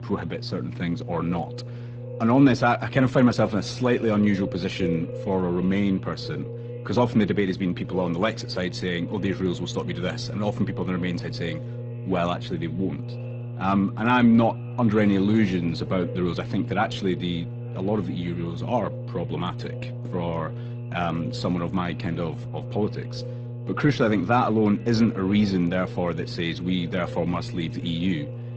prohibit certain things or not. And on this, I kind of find myself in a slightly unusual position for a Remain person, because often the debate has been people on the lexit side saying, "Oh, these rules will stop you to this," and often people on the Remain side saying, "Well, actually, they won't." Um, and I'm not under any illusions about the rules. I think that actually, the a lot of the EU rules are problematic for um, someone of my kind of of politics. But crucially, I think that alone isn't a reason. Therefore, that says we therefore must leave the EU.